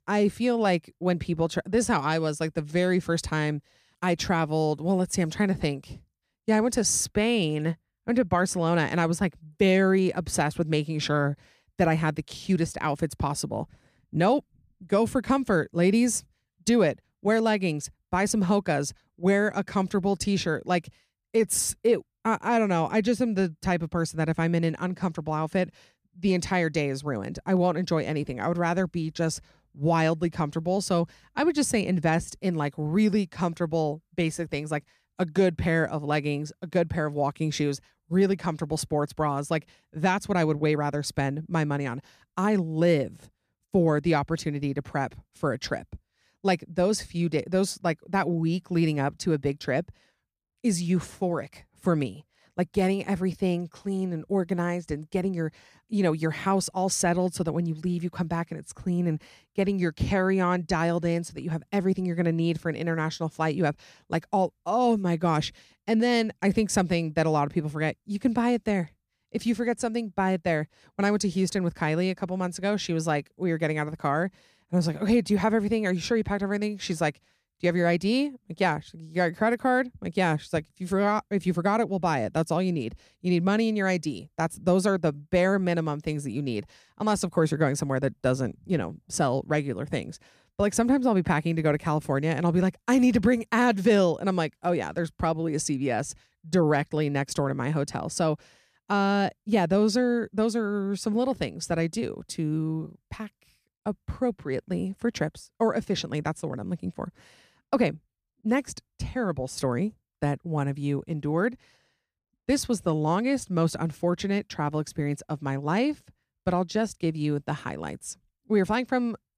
i feel like when people tra- this is how i was like the very first time i traveled well let's see i'm trying to think yeah i went to spain i went to barcelona and i was like very obsessed with making sure that i had the cutest outfits possible nope go for comfort ladies do it wear leggings buy some hokas wear a comfortable t-shirt like it's it I, I don't know i just am the type of person that if i'm in an uncomfortable outfit the entire day is ruined i won't enjoy anything i would rather be just wildly comfortable so i would just say invest in like really comfortable basic things like a good pair of leggings, a good pair of walking shoes, really comfortable sports bras. Like, that's what I would way rather spend my money on. I live for the opportunity to prep for a trip. Like, those few days, those, like, that week leading up to a big trip is euphoric for me. Like getting everything clean and organized and getting your, you know, your house all settled so that when you leave, you come back and it's clean and getting your carry-on dialed in so that you have everything you're gonna need for an international flight. You have like all oh my gosh. And then I think something that a lot of people forget, you can buy it there. If you forget something, buy it there. When I went to Houston with Kylie a couple months ago, she was like, We were getting out of the car and I was like, Okay, do you have everything? Are you sure you packed everything? She's like you have your ID, like yeah. She's like, you got your credit card, like yeah. She's like, if you forgot, if you forgot it, we'll buy it. That's all you need. You need money in your ID. That's those are the bare minimum things that you need. Unless of course you are going somewhere that doesn't, you know, sell regular things. But like sometimes I'll be packing to go to California and I'll be like, I need to bring Advil, and I am like, oh yeah, there is probably a CVS directly next door to my hotel. So, uh yeah, those are those are some little things that I do to pack appropriately for trips or efficiently. That's the word I am looking for. Okay. Next terrible story that one of you endured. This was the longest, most unfortunate travel experience of my life, but I'll just give you the highlights. We were flying from